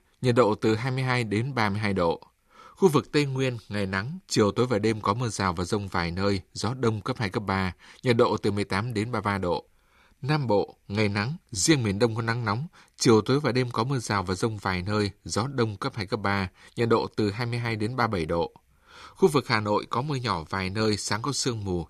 nhiệt độ từ 22 đến 32 độ. Khu vực Tây Nguyên, ngày nắng, chiều tối và đêm có mưa rào và rông vài nơi, gió đông cấp 2, cấp 3, nhiệt độ từ 18 đến 33 độ. Nam Bộ, ngày nắng, riêng miền đông có nắng nóng, chiều tối và đêm có mưa rào và rông vài nơi, gió đông cấp 2, cấp 3, nhiệt độ từ 22 đến 37 độ. Khu vực Hà Nội có mưa nhỏ vài nơi, sáng có sương mù,